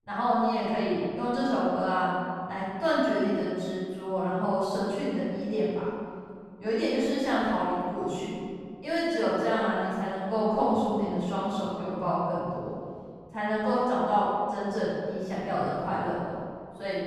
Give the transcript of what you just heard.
然后你也可以用这首歌啊，来断绝你的执着，然后舍去你的依恋吧。有一点就是像逃离过去，因为只有这样啊，你才能够空出你的双手，拥抱更多，才能够找到真正你想要的快乐哦。所以